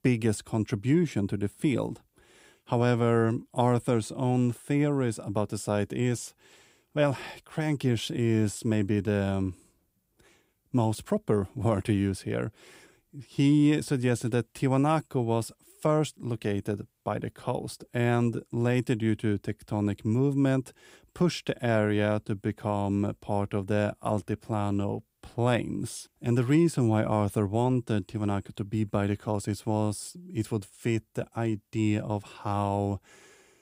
biggest contribution to the field. However, Arthur's own theories about the site is well, crankish is maybe the most proper word to use here. He suggested that Tiwanaku was first located by the coast and later, due to tectonic movement, pushed the area to become part of the Altiplano. Plains. And the reason why Arthur wanted Tivanako to be by the causes was it would fit the idea of how,